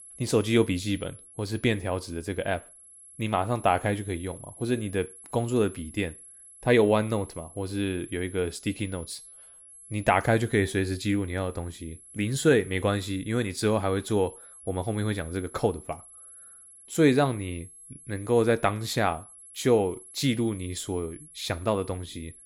？你手机有笔记本或是便条纸的这个 App，你马上打开就可以用嘛？或者你的工作的笔电，它有 OneNote 嘛？或是有一个 Sticky Notes，你打开就可以随时记录你要的东西，零碎没关系，因为你之后还会做。我们后面会讲这个 code 法，所以让你能够在当下。就记录你所想到的东西